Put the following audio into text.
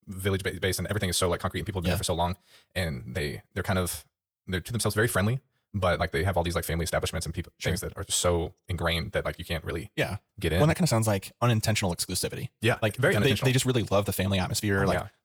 village based, and everything is so like concrete, and people have been yeah. there for so long, and they they're kind of they're to themselves very friendly, but like they have all these like family establishments and people sure. things that are just so ingrained that like you can't really yeah. Get in. Well, and that kind of sounds like unintentional exclusivity. Yeah. Like very unintentional. They, they just really love the family atmosphere, oh, like yeah.